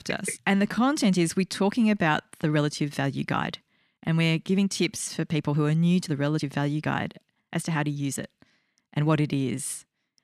us and the content is we're talking about the relative value guide and we're giving tips for people who are new to the relative value guide as to how to use it and what it is